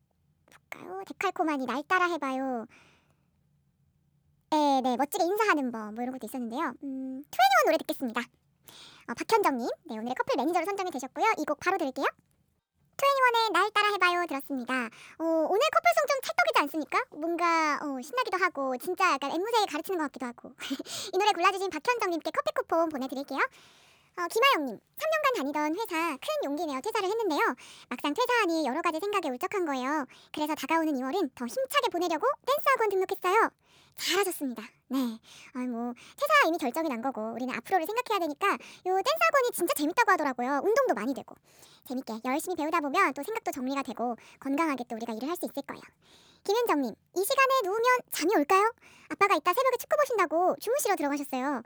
어. 볼까요? 데칼코마니 날 따라해봐요. 에네 네, 멋지게 인사하는 법뭐 이런 것도 있었는데요. 투애니원 음, 노래 듣겠습니다. 어, 박현정님 네 오늘의 커플 매니저로 선정이 되셨고요. 이곡 바로 들을게요. 21의 날 따라 해봐요 들었습니다. 어, 오늘 커플송 좀 찰떡이지 않습니까? 뭔가, 어, 신나기도 하고, 진짜 약간 앵무새게 가르치는 것 같기도 하고. 이 노래 골라주신 박현정님께 커피쿠폰 보내드릴게요. 어, 김아영님, 3년간 다니던 회사, 큰 용기내어 퇴사를 했는데요. 막상 퇴사하니 여러 가지 생각에 울적한 거예요. 그래서 다가오는 2월은 더 힘차게 보내려고 댄스학원 등록했어요. 잘하셨습니다. 네. 아이 뭐, 퇴사 이미 결정이 난 거고, 우리는 앞으로를 생각해야 되니까, 요 댄스학원이 진짜 재밌다고 하더라고요. 운동도 많이 되고. 재밌게 열심히 배우다 보면 또 생각도 정리가 되고, 건강하게 또 우리가 일을 할수 있을 거예요. 김현정님. 이 시간에 누우면 잠이 올까요? 아빠가 이따 새벽에 축구 보신다고 주무시러 들어가셨어요.